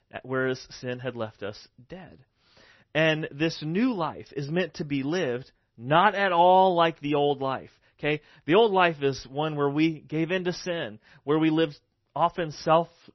whereas sin had left us dead and this new life is meant to be lived not at all like the old life okay the old life is one where we gave in to sin where we lived often self,